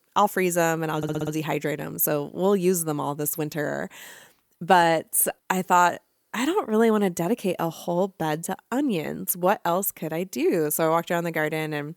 I'll freeze them and I'll dehydrate them. So, we'll use them all this winter. But I thought, I don't really want to dedicate a whole bed to onions. What else could I do? So, I walked around the garden and